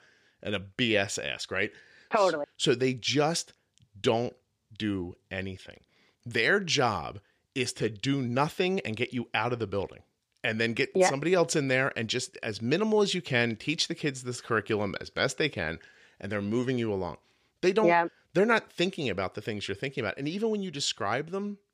and a BS ask. Right. Totally. So they just don't do anything. Their job is to do nothing and get you out of the building. And then get yeah. somebody else in there and just as minimal as you can teach the kids this curriculum as best they can and they're moving you along. They don't yeah. they're not thinking about the things you're thinking about. And even when you describe them,